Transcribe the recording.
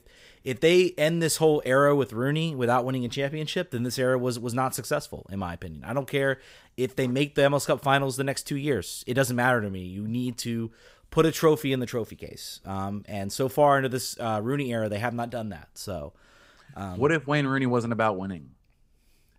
if they end this whole era with Rooney without winning a championship, then this era was was not successful in my opinion. I don't care if they make the MLS Cup finals the next two years; it doesn't matter to me. You need to put a trophy in the trophy case. Um, and so far into this uh, Rooney era, they have not done that. So, um, what if Wayne Rooney wasn't about winning?